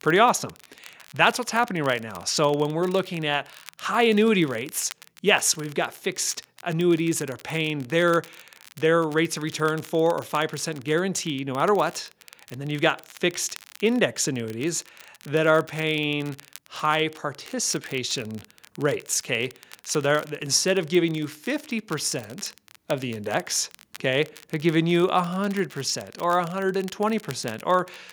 Pretty awesome. That's what's happening right now. So when we're looking at high annuity rates, yes, we've got fixed annuities that are paying their, their rates of return four or 5% guarantee no matter what. And then you've got fixed index annuities that are paying high participation rates, okay? So instead of giving you 50% of the index, okay, they're giving you 100% or 120% or